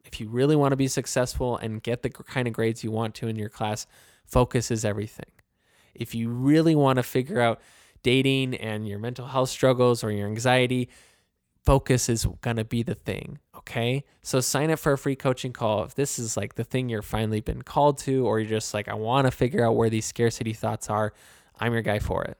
If you really want to be successful and get the kind of grades you want to in your class, focus is everything. If you really want to figure out dating and your mental health struggles or your anxiety focus is gonna be the thing okay so sign up for a free coaching call if this is like the thing you're finally been called to or you're just like i wanna figure out where these scarcity thoughts are i'm your guy for it